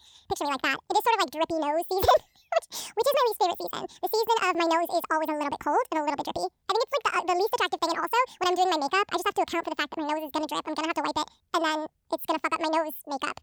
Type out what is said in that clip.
Picture me like that. It is sort of like drippy nose season. which which is my least favorite season. The season of my nose is always a little bit cold and a little bit drippy. I think it's like the uh, the least attractive thing and also when I'm doing my makeup, I just have to account for the fact that my nose is going to drip. I'm going to have to wipe it and then it's going to fuck up my nose makeup,